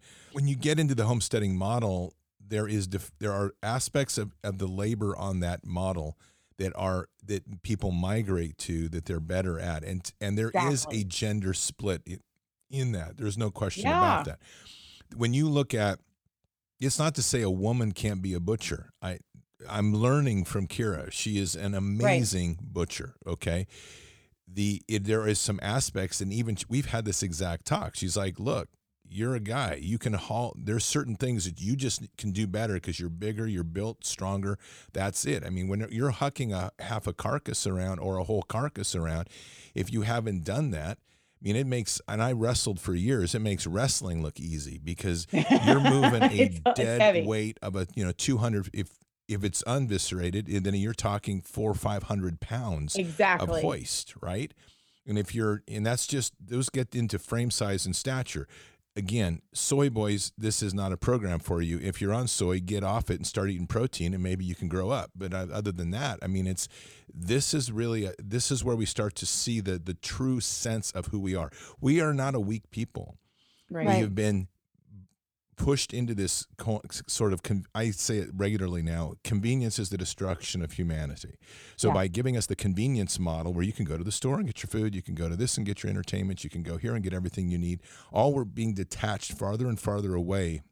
when you get into the homesteading model there is def, there are aspects of, of the labor on that model that are that people migrate to that they're better at and and there exactly. is a gender split in that there's no question yeah. about that when you look at it's not to say a woman can't be a butcher i i'm learning from kira she is an amazing right. butcher okay the it, there is some aspects, and even we've had this exact talk. She's like, Look, you're a guy, you can haul. There's certain things that you just can do better because you're bigger, you're built stronger. That's it. I mean, when you're hucking a half a carcass around or a whole carcass around, if you haven't done that, I mean, it makes and I wrestled for years, it makes wrestling look easy because you're moving a dead heavy. weight of a you know 200 if. If it's unviscerated, then you're talking four or 500 pounds exactly. of hoist, right? And if you're, and that's just, those get into frame size and stature. Again, soy boys, this is not a program for you. If you're on soy, get off it and start eating protein and maybe you can grow up. But other than that, I mean, it's, this is really, a, this is where we start to see the, the true sense of who we are. We are not a weak people. Right. We have been. Pushed into this sort of, I say it regularly now. Convenience is the destruction of humanity. So yeah. by giving us the convenience model, where you can go to the store and get your food, you can go to this and get your entertainment, you can go here and get everything you need. All we're being detached farther and farther away